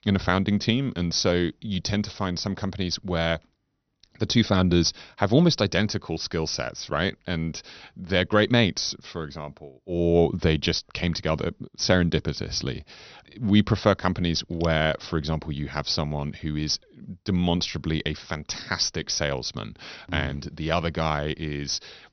in a founding team, and so you tend to find some companies where the two founders have almost identical skill sets, right? And they're great mates, for example, or they just came together serendipitously. We prefer companies where, for example, you have someone who is demonstrably a fantastic salesman mm-hmm. and the other guy is